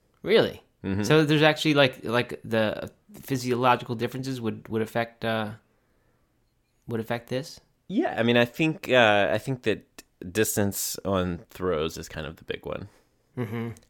Really? Mm-hmm. So there's actually like, like the physiological differences would, would affect, uh, would affect this. Yeah, I mean, I think uh, I think that distance on throws is kind of the big one.